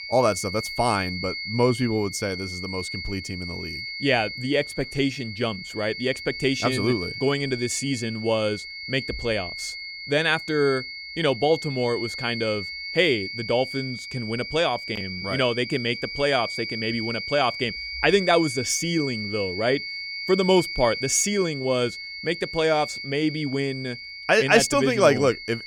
all that stuff—that's fine, but most people would say this is the most complete team in the league. Yeah, the expectation jumps, right? The expectation absolutely going into this season was make the playoffs. Then after you know Baltimore, it was kind of hey, the Dolphins can win a playoff game. Right. You know, they can make the playoffs. They can maybe win a playoff game. I think that was the ceiling, though, right? For the most part, the ceiling was make the playoffs, maybe win. I, I still think, moment. like, look, if